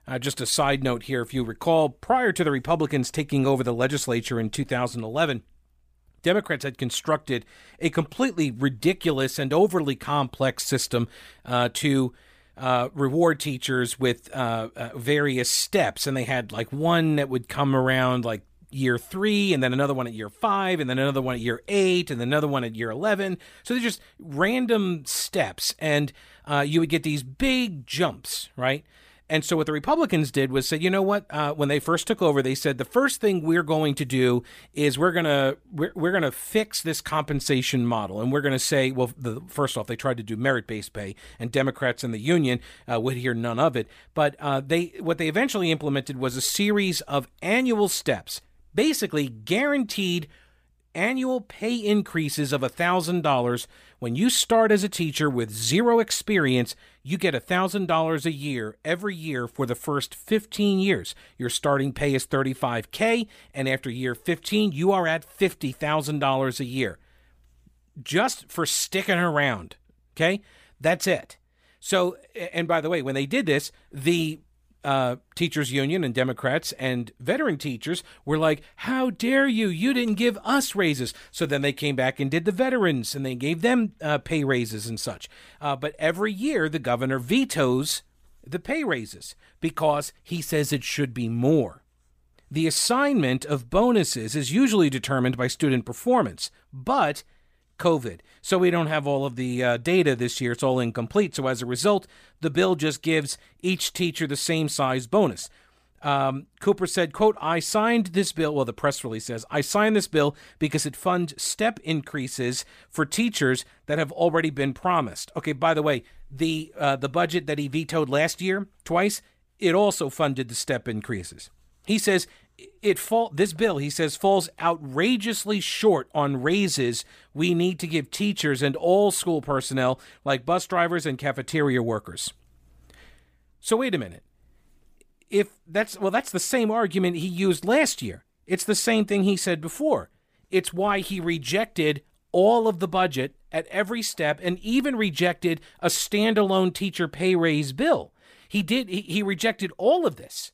uh, just a side note here, if you recall, prior to the Republicans taking over the legislature in 2011, Democrats had constructed a completely ridiculous and overly complex system uh, to uh, reward teachers with uh, uh, various steps, and they had like one that would come around like year three, and then another one at year five, and then another one at year eight, and then another one at year eleven. So they're just random steps, and uh, you would get these big jumps, right? And so what the Republicans did was say, you know what? Uh, when they first took over, they said the first thing we're going to do is we're gonna we're, we're gonna fix this compensation model, and we're gonna say, well, the first off, they tried to do merit based pay, and Democrats in the union uh, would hear none of it. But uh, they what they eventually implemented was a series of annual steps, basically guaranteed. Annual pay increases of $1,000. When you start as a teacher with zero experience, you get $1,000 a year every year for the first 15 years. Your starting pay is $35K, and after year 15, you are at $50,000 a year just for sticking around. Okay? That's it. So, and by the way, when they did this, the uh, teachers' union and Democrats and veteran teachers were like, How dare you? You didn't give us raises. So then they came back and did the veterans and they gave them uh, pay raises and such. Uh, but every year the governor vetoes the pay raises because he says it should be more. The assignment of bonuses is usually determined by student performance, but Covid, so we don't have all of the uh, data this year. It's all incomplete. So as a result, the bill just gives each teacher the same size bonus. Um, Cooper said, "Quote: I signed this bill." Well, the press release says, "I signed this bill because it funds step increases for teachers that have already been promised." Okay. By the way, the uh, the budget that he vetoed last year twice it also funded the step increases. He says. It fall, this bill, he says, falls outrageously short on raises we need to give teachers and all school personnel like bus drivers and cafeteria workers. So wait a minute. If that's well, that's the same argument he used last year. It's the same thing he said before. It's why he rejected all of the budget at every step and even rejected a standalone teacher pay raise bill. He did He, he rejected all of this